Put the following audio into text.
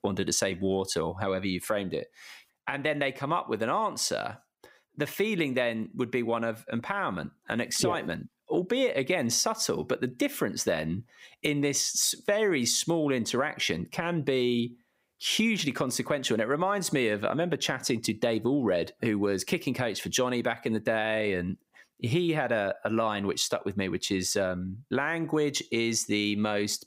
wanted to save water or however you framed it, and then they come up with an answer. The feeling then would be one of empowerment and excitement, yeah. albeit again subtle, but the difference then. In this very small interaction, can be hugely consequential, and it reminds me of I remember chatting to Dave Allred, who was kicking coach for Johnny back in the day, and he had a, a line which stuck with me, which is um, language is the most